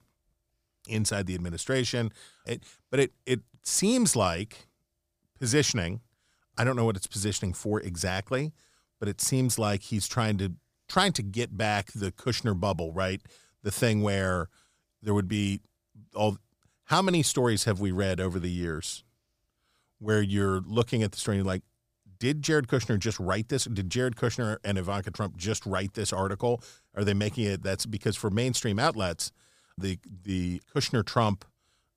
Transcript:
inside the administration. It, but it it seems like positioning. I don't know what it's positioning for exactly, but it seems like he's trying to trying to get back the Kushner bubble, right? The thing where there would be all how many stories have we read over the years where you're looking at the story and you're like did Jared Kushner just write this? Did Jared Kushner and Ivanka Trump just write this article? Are they making it that's because for mainstream outlets, the the Kushner Trump,